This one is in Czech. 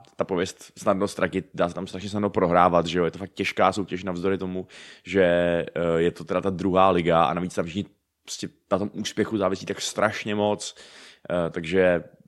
ta pověst snadno straky, dá se tam strašně snadno prohrávat, že jo? Je to fakt těžká soutěž navzdory tomu, že je to teda ta druhá liga a navíc tam všichni na tom úspěchu závisí tak strašně moc. Takže